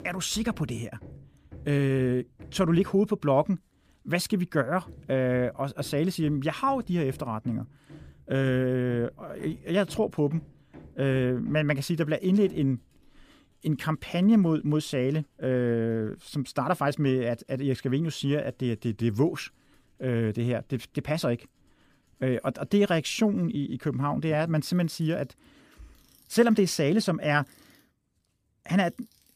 er du sikker på det her? Øh, tør du ligge hovedet på blokken? Hvad skal vi gøre? Øh, og Sale siger, jeg har jo de her efterretninger. Øh, og jeg tror på dem. Øh, men man kan sige, der bliver indledt en, en kampagne mod, mod Sale, øh, som starter faktisk med, at skal at Skarvenius siger, at det, det, det er vos, øh, det her, det, det passer ikke. Øh, og, og det er reaktionen i, i København, det er, at man simpelthen siger, at selvom det er Sale, som er han er